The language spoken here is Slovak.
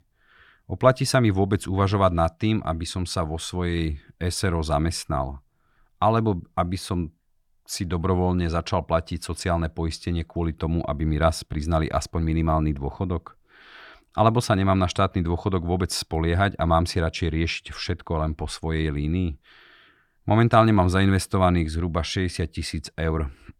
Oplatí sa mi vôbec uvažovať nad tým, aby som sa vo svojej SRO zamestnal. Alebo aby som si dobrovoľne začal platiť sociálne poistenie kvôli tomu, aby mi raz priznali aspoň minimálny dôchodok. Alebo sa nemám na štátny dôchodok vôbec spoliehať a mám si radšej riešiť všetko len po svojej línii. Momentálne mám zainvestovaných zhruba 60 tisíc eur.